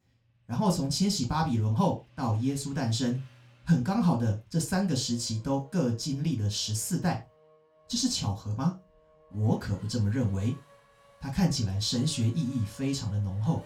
，然后从迁徙巴比伦后到耶稣诞生，很刚好的这三个时期都各经历了十四代，这是巧合吗？我可不这么认为。他看起来神学意义非常的浓厚